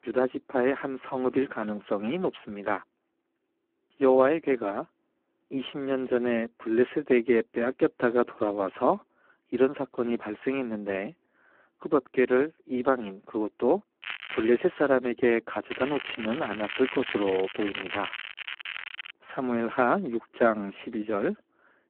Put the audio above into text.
유다지파의 한 성읍일 가능성이 높습니다. 여와의 호 괴가 20년 전에 블레셋에게 빼앗겼다가 돌아와서 이런 사건이 발생했는데 그법계를 이방인 그것도 블레셋 사람에게 가져다 놓지는 않았을 것으로 보입니다. 사무엘 하 6장 12절